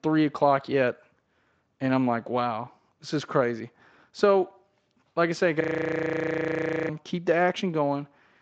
three o'clock yet. And I'm like, wow, this is crazy. So, like I say, guys, going, keep the action going.